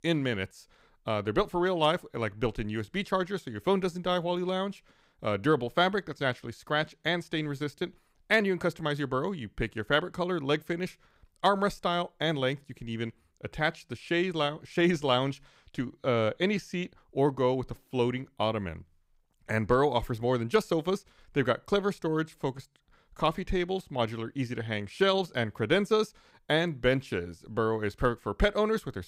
in minutes. Uh, they're built for real life, like built in USB chargers so your phone doesn't die while you lounge, uh, durable fabric that's naturally scratch and stain resistant, and you can customize your burrow. You pick your fabric color, leg finish, armrest style, and length. You can even attach the chaise, lo- chaise lounge to uh, any seat or go with a floating ottoman. And Burrow offers more than just sofas, they've got clever storage focused. Coffee tables, modular, easy-to-hang shelves, and credenzas, and benches. Burrow is perfect for pet owners with their